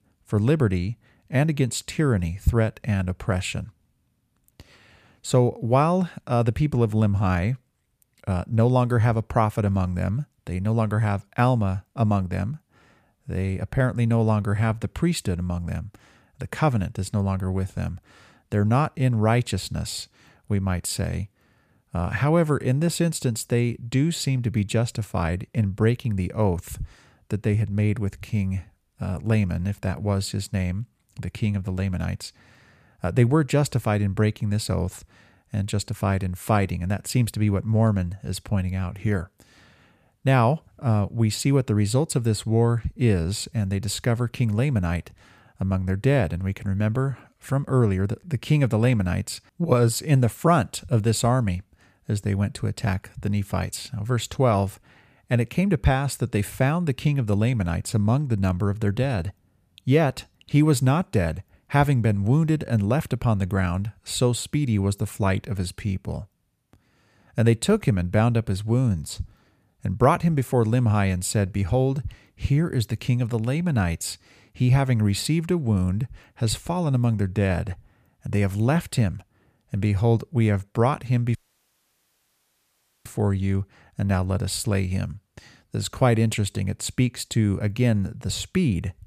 for liberty, and against tyranny, threat, and oppression. So while uh, the people of Limhi, uh, no longer have a prophet among them. They no longer have Alma among them. They apparently no longer have the priesthood among them. The covenant is no longer with them. They're not in righteousness, we might say. Uh, however, in this instance, they do seem to be justified in breaking the oath that they had made with King uh, Laman, if that was his name, the king of the Lamanites. Uh, they were justified in breaking this oath and justified in fighting and that seems to be what mormon is pointing out here now uh, we see what the results of this war is and they discover king lamanite among their dead and we can remember from earlier that the king of the lamanites was in the front of this army as they went to attack the nephites now, verse twelve and it came to pass that they found the king of the lamanites among the number of their dead yet he was not dead Having been wounded and left upon the ground, so speedy was the flight of his people. And they took him and bound up his wounds, and brought him before Limhi, and said, Behold, here is the king of the Lamanites. He, having received a wound, has fallen among their dead, and they have left him. And behold, we have brought him before you, and now let us slay him. This is quite interesting. It speaks to, again, the speed,